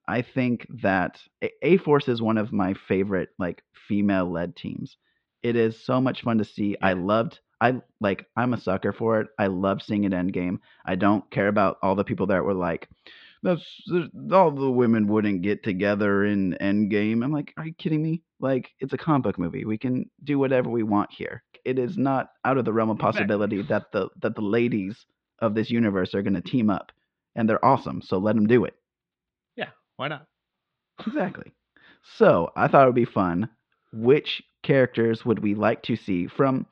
i think that a force is one of my favorite like female led teams it is so much fun to see i loved I like. I'm a sucker for it. I love seeing it end game. I don't care about all the people that were like, that's, "That's all the women wouldn't get together in End Game." I'm like, "Are you kidding me?" Like, it's a comic book movie. We can do whatever we want here. It is not out of the realm of possibility that the that the ladies of this universe are going to team up, and they're awesome. So let them do it. Yeah. Why not? Exactly. So I thought it would be fun. Which characters would we like to see from